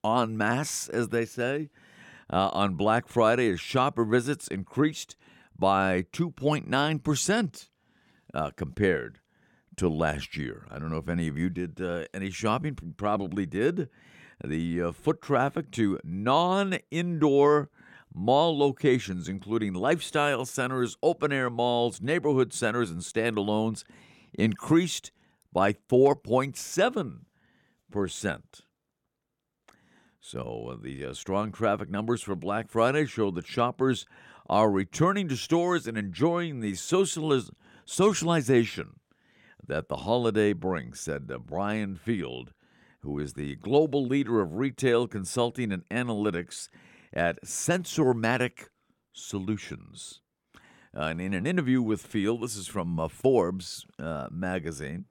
on mass, as they say, uh, on black friday, as shopper visits increased by 2.9% uh, compared to last year. i don't know if any of you did uh, any shopping. probably did. the uh, foot traffic to non-indoor mall locations, including lifestyle centers, open-air malls, neighborhood centers, and standalones, increased by 4.7%. So, uh, the uh, strong traffic numbers for Black Friday show that shoppers are returning to stores and enjoying the socializ- socialization that the holiday brings, said uh, Brian Field, who is the global leader of retail consulting and analytics at Sensormatic Solutions. Uh, and in an interview with Field, this is from uh, Forbes uh, magazine.